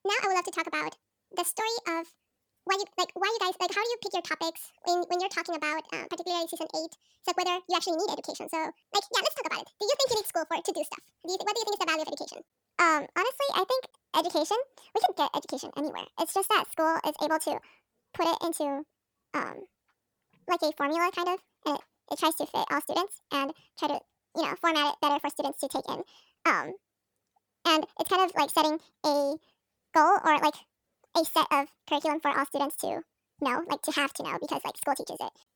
now i would love to talk about the story of why you like why you guys like how do you pick your topics when when you're talking about uh, particularly season 8 it's like whether you actually need education. So, like, yeah, let's talk about it. Do you think you need school for to do stuff? Do you think what do you think is the value of education? Um, honestly, I think education. We could get education anywhere. It's just that school is able to put it into um, like a formula kind of, and it it tries to fit all students and try to you know format it better for students to take in um and it's kind of like setting a goal or like a set of curriculum for all students to know like to have to know because like school teaches it uh